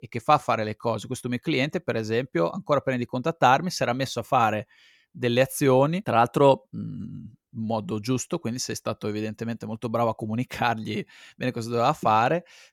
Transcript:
e che fa fare le cose questo mio cliente per esempio ancora prima di contattarmi si era messo a fare delle azioni tra l'altro in modo giusto quindi sei stato evidentemente molto bravo a comunicargli bene cosa doveva fare